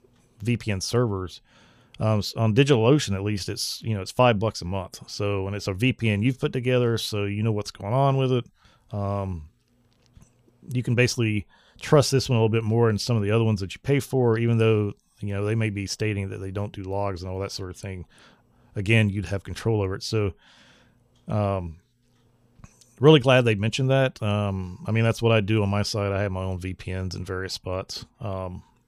VPN servers um so on DigitalOcean at least it's you know it's 5 bucks a month so when it's a VPN you've put together so you know what's going on with it um you can basically trust this one a little bit more than some of the other ones that you pay for even though you know they may be stating that they don't do logs and all that sort of thing again you'd have control over it so um really glad they mentioned that um i mean that's what i do on my side i have my own vpns in various spots um